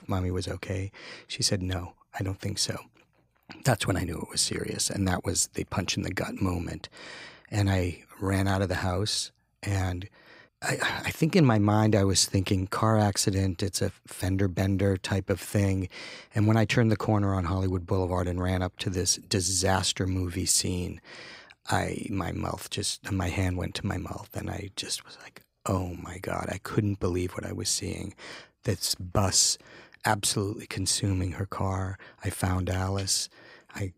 Mommy was okay, she said no. I don't think so. That's when I knew it was serious, and that was the punch in the gut moment. And I ran out of the house, and I, I think in my mind I was thinking car accident. It's a fender bender type of thing. And when I turned the corner on Hollywood Boulevard and ran up to this disaster movie scene, I my mouth just my hand went to my mouth, and I just was like. Oh my God, I couldn't believe what I was seeing. This bus absolutely consuming her car. I found Alice. I